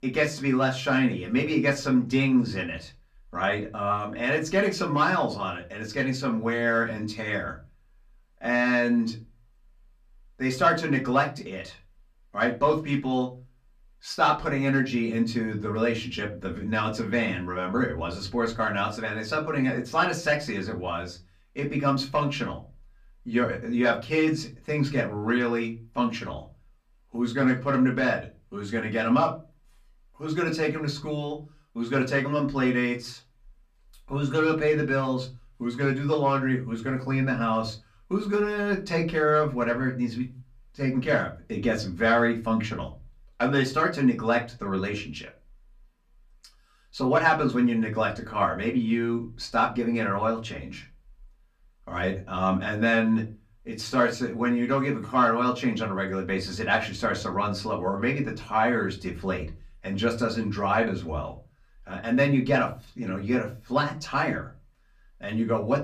it gets to be less shiny and maybe it gets some dings in it Right. Um, and it's getting some miles on it and it's getting some wear and tear. And they start to neglect it. Right. Both people stop putting energy into the relationship. The, now it's a van. Remember, it was a sports car. Now it's a van. They stop putting it. It's not as sexy as it was. It becomes functional. You're, you have kids, things get really functional. Who's going to put them to bed? Who's going to get them up? Who's going to take them to school? Who's going to take them on play dates? Who's going to pay the bills? Who's going to do the laundry? Who's going to clean the house? Who's going to take care of whatever needs to be taken care of? It gets very functional. And they start to neglect the relationship. So, what happens when you neglect a car? Maybe you stop giving it an oil change. All right. Um, and then it starts, when you don't give a car an oil change on a regular basis, it actually starts to run slower. Or maybe the tires deflate and just doesn't drive as well. And then you get a you know you get a flat tire, and you go, "What